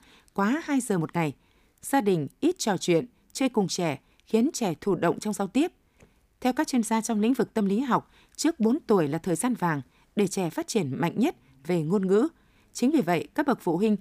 quá 2 giờ một ngày. Gia đình ít trò chuyện, chơi cùng trẻ khiến trẻ thụ động trong giao tiếp. Theo các chuyên gia trong lĩnh vực tâm lý học, trước 4 tuổi là thời gian vàng để trẻ phát triển mạnh nhất về ngôn ngữ. Chính vì vậy, các bậc phụ huynh,